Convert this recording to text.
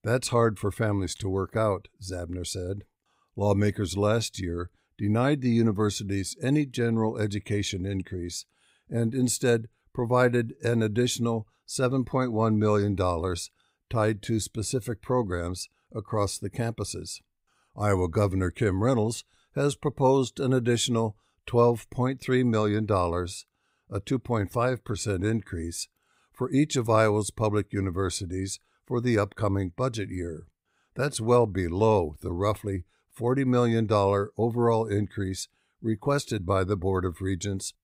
That's hard for families to work out, Zabner said. Lawmakers last year denied the universities any general education increase and instead provided an additional $7.1 million tied to specific programs across the campuses. Iowa Governor Kim Reynolds has proposed an additional $12.3 million, a 2.5% increase, for each of Iowa's public universities for the upcoming budget year. That's well below the roughly forty million dollar overall increase requested by the Board of Regents